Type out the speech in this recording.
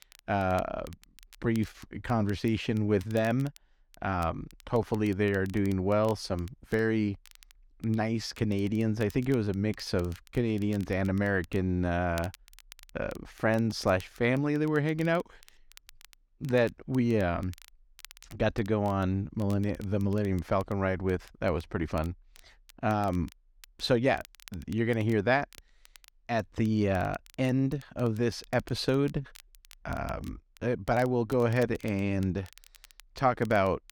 a brief conversation with them um hopefully they are doing well some very nice canadians i think it was a mix of canadians and american uh, uh friends slash family that were hanging out that we um Got to go on Millennium, the Millennium Falcon ride with. That was pretty fun. Um, so, yeah, you're going to hear that at the uh, end of this episode. Um, but I will go ahead and talk about